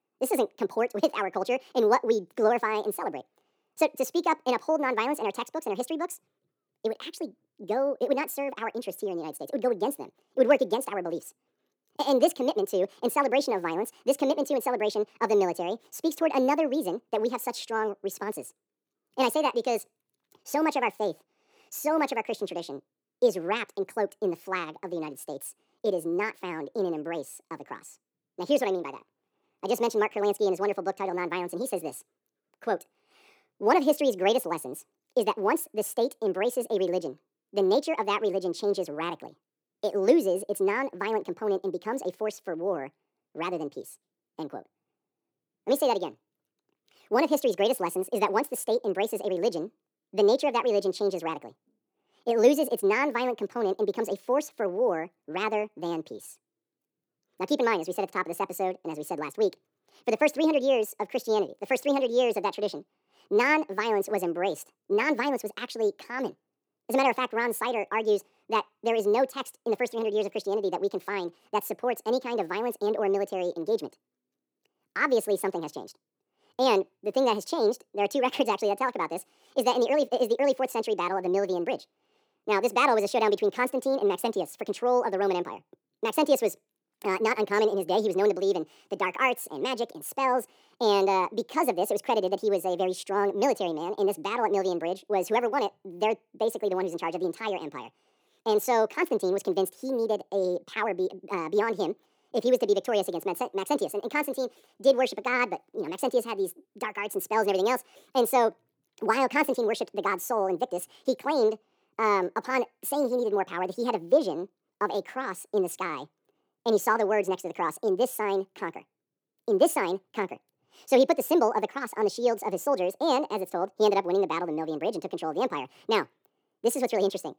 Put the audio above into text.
this doesn't comport with our culture and what we glorify and celebrate. So, to speak up and uphold nonviolence in our textbooks and our history books, it would actually go, it would not serve our interests here in the United States. It would go against them, it would work against our beliefs. And this commitment to and celebration of violence, this commitment to and celebration of the military, speaks toward another reason that we have such strong responses. And I say that because so much of our faith, so much of our Christian tradition is wrapped and cloaked in the flag of the United States. It is not found in an embrace of the cross. Now, here's what I mean by that. I just mentioned Mark Kurlansky in his wonderful book titled Nonviolence, and he says this quote: One of history's greatest lessons is that once the state embraces a religion, the nature of that religion changes radically. It loses its nonviolent component and becomes a force for war rather than peace. end quote. Let me say that again. One of history's greatest lessons is that once the state embraces a religion, the nature of that religion changes radically. It loses its nonviolent component and becomes a force for war rather than peace. Now keep in mind, as we said at the top of this episode, and as we said last week, for the first three hundred years of Christianity, the first three hundred years of that tradition, nonviolence was embraced. Nonviolence was actually common. As a matter of fact, Ron Sider argues that there is no text in the first three hundred years of Christianity that we can find that supports any kind of violence and/or military engagement. Obviously, something has changed. And the thing that has changed. There are two records actually that talk about this, is that in the early is the early fourth century battle of the Milvian Bridge. Now this battle was a showdown between Constantine and Maxentius for control of the Roman Empire. Maxentius was uh, not uncommon in his day. He was known to believe in the dark arts and magic and spells. And uh, because of this, it was credited that he was a very strong military man. And this battle at Milvian Bridge was whoever won it, they're basically the one who's in charge of the entire empire. And so Constantine was convinced he needed a power be, uh, beyond him if he was to be victorious against Maxentius. And, and Constantine did worship a god, but you know Maxentius had these dark arts and spells and everything else, and so. While Constantine worshiped the God Soul Invictus, he claimed um, upon saying he needed more power that he had a vision of a cross in the sky and he saw the words next to the cross in this sign conquer. In this sign conquer. So he put the symbol of the cross on the shields of his soldiers and as it's told, he ended up winning the battle the Milvian Bridge and took control of the empire. Now, this is what's really interesting.